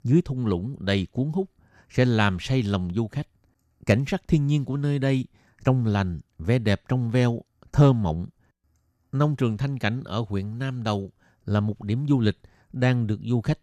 dưới thung lũng đầy cuốn hút sẽ làm say lòng du khách cảnh sắc thiên nhiên của nơi đây trong lành vẻ đẹp trong veo thơ mộng nông trường thanh cảnh ở huyện nam đầu là một điểm du lịch đang được du khách